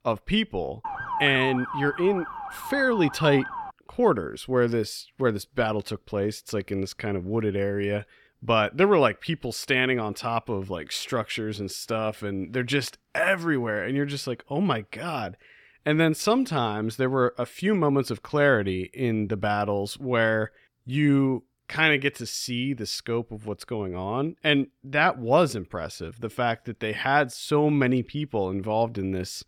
of people. And you're in fairly tight quarters where this where this battle took place. It's like in this kind of wooded area. But there were like people standing on top of like structures and stuff, and they're just everywhere. And you're just like, oh my God. And then sometimes there were a few moments of clarity in the battles where you kind of get to see the scope of what's going on and that was impressive the fact that they had so many people involved in this